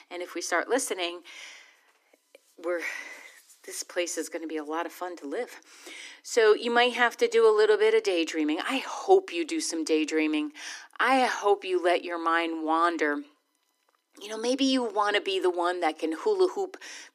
and if we start listening we're this place is going to be a lot of fun to live so you might have to do a little bit of daydreaming i hope you do some daydreaming i hope you let your mind wander you know maybe you want to be the one that can hula hoop